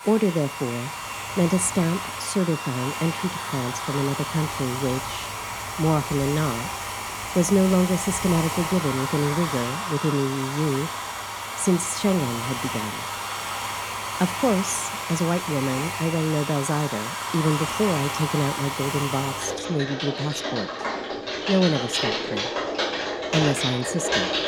Order, therefore, meant a stamp certifying entry to France from another country, which, more often than not, was no longer systematically given with any rigor within the EU since Schengen had begun. Of course, as a white woman, I rang no bells either. Even before I'd taken out my gold-embossed navy-blue passport, no one ever stopped me, unless I insisted.